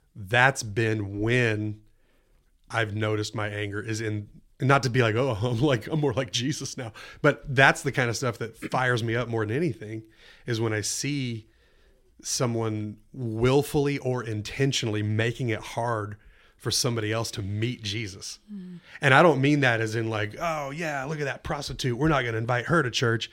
that's been when i've noticed my anger is in not to be like oh i'm like i'm more like jesus now but that's the kind of stuff that fires me up more than anything is when i see someone willfully or intentionally making it hard for somebody else to meet Jesus. Mm. And I don't mean that as in, like, oh, yeah, look at that prostitute. We're not going to invite her to church.